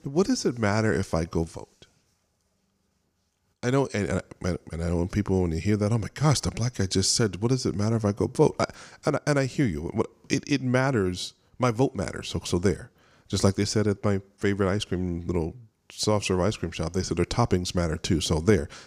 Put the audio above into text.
What does it matter if I go vote? I know, and and I know when people when they hear that, oh my gosh, the black guy just said, what does it matter if I go vote? And and I hear you. It it matters. My vote matters. So so there, just like they said at my favorite ice cream little. Soft serve of ice cream shop. They said their toppings matter too. So there.